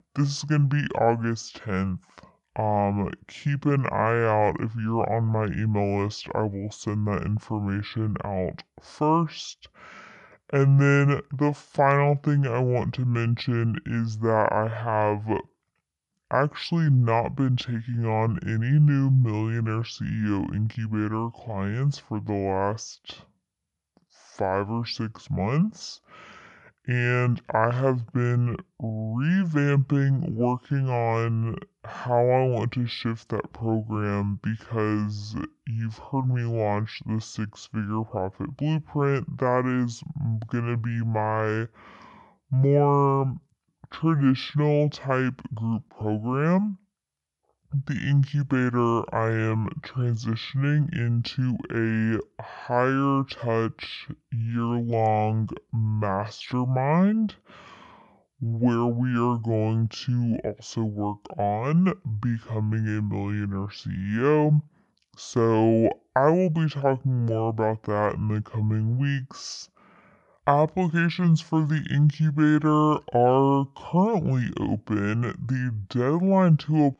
This is gonna be August 10th. Um, keep an eye out. If you're on my email list, I will send that information out first. And then the final thing I want to mention is that I have actually not been taking on any new millionaire CEO incubator clients for the last five or six months. And I have been revamping, working on how I want to shift that program because you've heard me launch the six figure profit blueprint. That is gonna be my more traditional type group program. The incubator, I am transitioning into a higher touch year long mastermind where we are going to also work on becoming a millionaire CEO. So I will be talking more about that in the coming weeks. Applications for the incubator are currently open. The deadline to